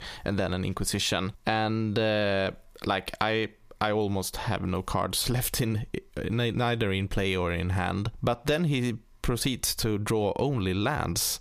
and then an inquisition. and uh, like I, I almost have no cards left in neither in play or in hand. but then he proceeds to draw only lands. Uh,